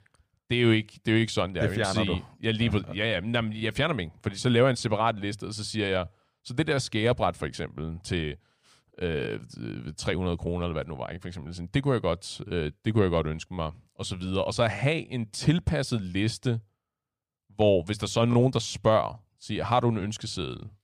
det er jo ikke, det er jo ikke sådan, at sige, Jeg, det vil, sig, ja, lige, på, ja, ja, men jamen, jeg fjerner mig fordi så laver jeg en separat liste, og så siger jeg, så det der skærebræt for eksempel til øh, 300 kroner, eller hvad det nu var, ikke, for eksempel, det, kunne jeg godt, øh, det kunne jeg godt ønske mig, og så videre. Og så have en tilpasset liste, hvor hvis der så er nogen, der spørger, siger, har du en ønskeseddel,